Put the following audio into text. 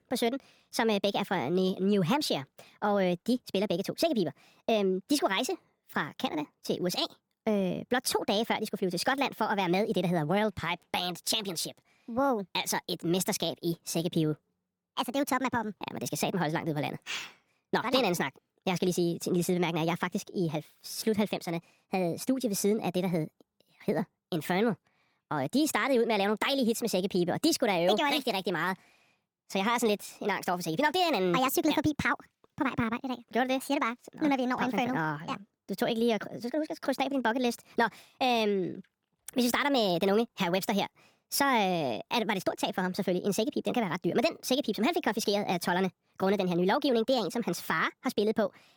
på 17, som begge er fra New Hampshire. Og de spiller begge to sikkepiber. De skulle rejse fra Kanada til USA øh, blot to dage før de skulle flyve til Skotland for at være med i det, der hedder World Pipe Band Championship. Wow. Altså et mesterskab i sækkepive. Altså, det er jo toppen af poppen. Ja, men det skal holde holdes langt ud på landet. Nå, Skotland... det er en anden snak. Jeg skal lige sige til en lille sidebemærkning, at jeg faktisk i halv... slut 90'erne havde studie ved siden af det, der hedder hedder Inferno. Og de startede ud med at lave nogle dejlige hits med sækkepipe, og de skulle da øve rigtig, det. rigtig meget. Så jeg har sådan lidt en angst over for sækkepipe. Nå, det er en anden... Og jeg cyklede ja. forbi PAV på vej på arbejde i dag. Gjorde du det? Jeg siger du bare, Så, nå. nu når vi en år nå, Ja. Du tog ikke lige at kry... Så skal du huske at krydse på din bucket list. Nå, øhm, hvis vi starter med den unge herr Webster her, så øh, var det et stort tab for ham, selvfølgelig. En sækkepip, den kan være ret dyr. Men den sækkepip, som han fik konfiskeret af tollerne, grundet den her nye lovgivning, det er en, som hans far har spillet på.